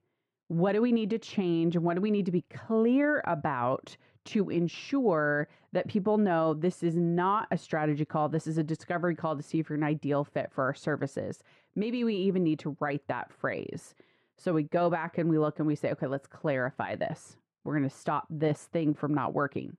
what do we need to change? And what do we need to be clear about to ensure that people know this is not a strategy call? This is a discovery call to see if you're an ideal fit for our services. Maybe we even need to write that phrase. So we go back and we look and we say, okay, let's clarify this. We're going to stop this thing from not working.